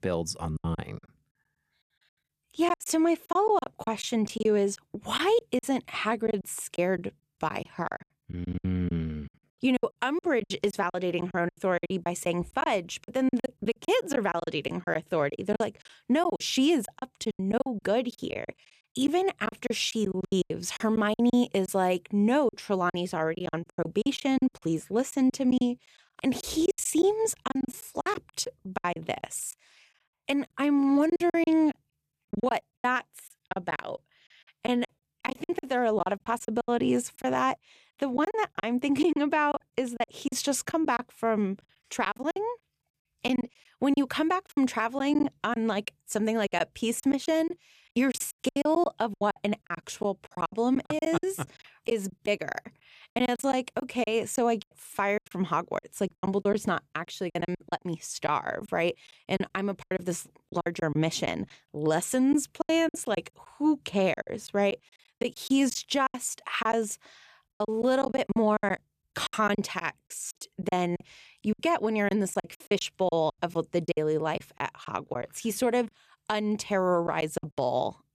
builds on mine? Yeah, so my follow up question to you is why isn't Hagrid scared by her? Mm. You know, Umbridge is validating her own authority by saying fudge, but then the, the kids are validating her authority. They're like, no, she is up to no good here. Even after she leaves, Hermione is like, no, Trelawney's already on probation. Please listen to me. And he seems unflapped by this. And I'm wondering, what that's about. And I think that there are a lot of possibilities for that. The one that I'm thinking about is that he's just come back from traveling. And when you come back from traveling on like something like a peace mission, your scale of what an actual problem is Is bigger. And it's like, okay, so I get fired from Hogwarts. Like, Dumbledore's not actually going to let me starve, right? And I'm a part of this larger mission. Lessons, plans, like, who cares, right? That he's just has a little bit more context than you get when you're in this like fishbowl of the daily life at Hogwarts. He's sort of unterrorizable.